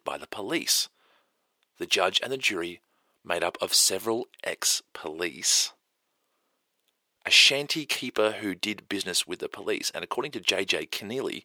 by the police. The judge and the jury made up of several ex police, a shanty keeper who did business with the police, and according to J.J. Keneally,